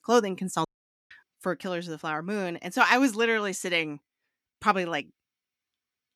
clothing consultant for *Killers of the Flower Moon*. And so I was literally sitting probably like